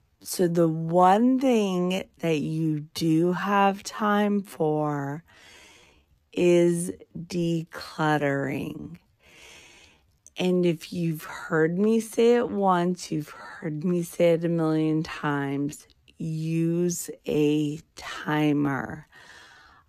So the one thing that you do have time for is decluttering. And if you've heard me say it once, you've heard me say it a million times use a timer.